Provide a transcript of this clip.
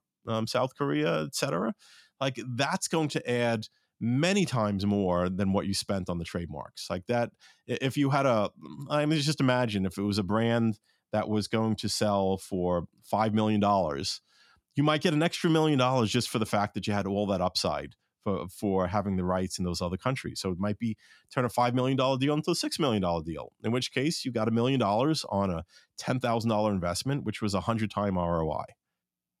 um, South Korea, etc." Like that's going to add many times more than what you spent on the trademarks. Like that, if you had a, I mean, just imagine if it was a brand that was going to sell for $5 million, you might get an extra million dollars just for the fact that you had all that upside for, for having the rights in those other countries. So it might be turn a $5 million deal into a $6 million deal, in which case you got a million dollars on a $10,000 investment, which was a hundred time ROI